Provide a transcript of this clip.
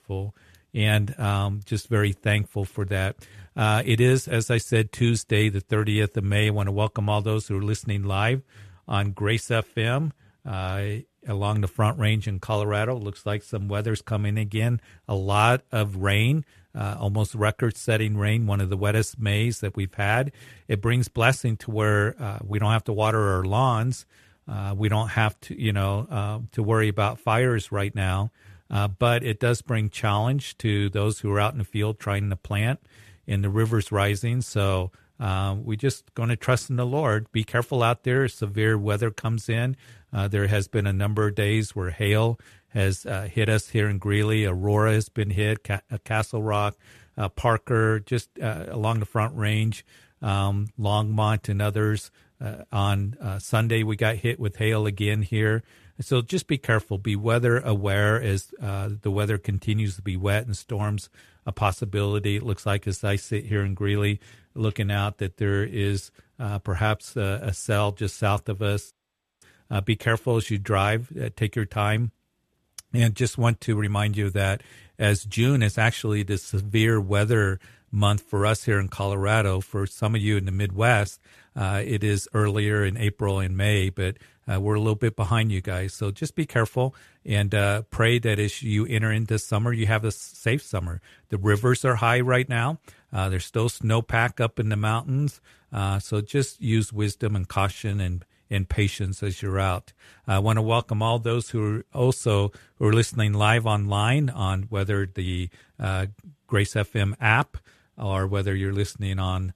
and um, just very thankful for that. Uh, it is, as I said, Tuesday, the 30th of May. I want to welcome all those who are listening live on Grace FM uh, along the Front Range in Colorado. It looks like some weather's coming again. A lot of rain, uh, almost record-setting rain. One of the wettest May's that we've had. It brings blessing to where uh, we don't have to water our lawns. Uh, we don't have to, you know, uh, to worry about fires right now. Uh, but it does bring challenge to those who are out in the field trying to plant, and the river's rising. So uh, we just going to trust in the Lord. Be careful out there. Severe weather comes in. Uh, there has been a number of days where hail has uh, hit us here in Greeley. Aurora has been hit. Ca- uh, Castle Rock, uh, Parker, just uh, along the Front Range, um, Longmont, and others. Uh, on uh, Sunday we got hit with hail again here. So just be careful, be weather aware as uh, the weather continues to be wet and storms a possibility. It looks like as I sit here in Greeley, looking out that there is uh, perhaps a, a cell just south of us. Uh, be careful as you drive. Uh, take your time, and just want to remind you that as June is actually the severe weather month for us here in Colorado. For some of you in the Midwest, uh, it is earlier in April and May, but. Uh, we're a little bit behind you guys, so just be careful and uh, pray that as you enter into summer, you have a safe summer. The rivers are high right now; uh, there is still snowpack up in the mountains. Uh, so just use wisdom and caution and, and patience as you are out. I want to welcome all those who are also who are listening live online on whether the uh, Grace FM app or whether you are listening